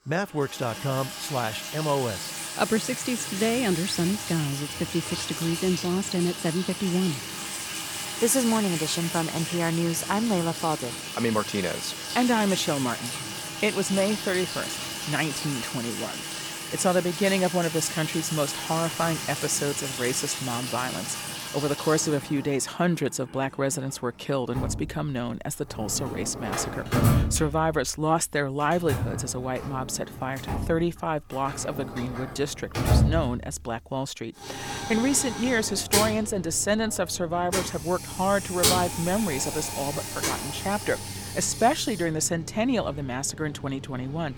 mathworks.com slash m-o-s upper 60s today under sunny skies it's 56 degrees in boston at 7.51 this is morning edition from npr news i'm layla faldin i'm martinez and i'm michelle martin it was May 31st, 1921. It saw the beginning of one of this country's most horrifying episodes of racist mob violence. Over the course of a few days, hundreds of black residents were killed in what's become known as the Tulsa Race Massacre. Survivors lost their livelihoods as a white mob set fire to 35 blocks of the Greenwood District, which was known as Black Wall Street. In recent years, historians and descendants of survivors have worked hard to revive memories of this all but forgotten chapter, especially during the centennial of the massacre. In 2021.